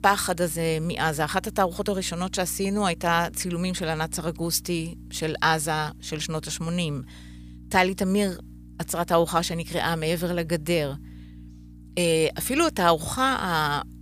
הזה מעזה. אחת התערוכות הראשונות שעשינו הייתה צילומים של הנאצר אגוסטי, של עזה, של שנות ה-80. טלי תמיר עצרה את תערוכה שנקראה מעבר לגדר. אפילו את הערוכה,